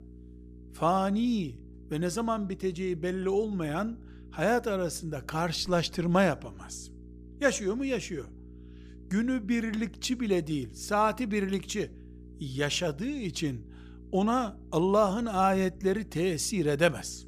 fani ve ne zaman biteceği belli olmayan hayat arasında karşılaştırma yapamaz. Yaşıyor mu yaşıyor. Günü birlikçi bile değil, saati birlikçi yaşadığı için ona Allah'ın ayetleri tesir edemez.